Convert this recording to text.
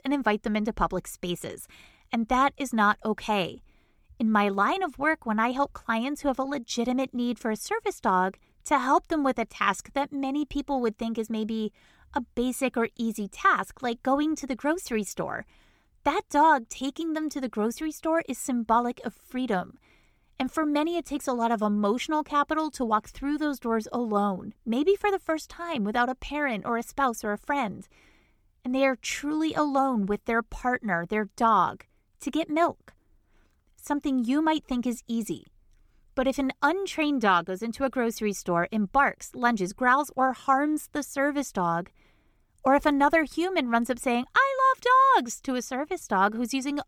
and invite them into public spaces. And that is not okay. In my line of work, when I help clients who have a legitimate need for a service dog to help them with a task that many people would think is maybe a basic or easy task, like going to the grocery store, that dog taking them to the grocery store is symbolic of freedom and for many it takes a lot of emotional capital to walk through those doors alone maybe for the first time without a parent or a spouse or a friend and they are truly alone with their partner their dog to get milk. something you might think is easy but if an untrained dog goes into a grocery store barks lunges growls or harms the service dog or if another human runs up saying i love dogs to a service dog who's using